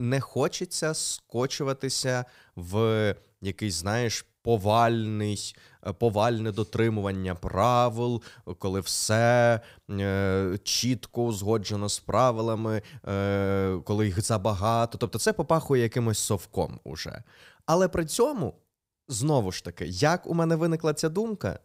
не хочеться скочуватися в якийсь, знаєш, Повальний, повальне дотримування правил, коли все е, чітко узгоджено з правилами, е, коли їх забагато. Тобто це попахує якимось совком уже. Але при цьому, знову ж таки, як у мене виникла ця думка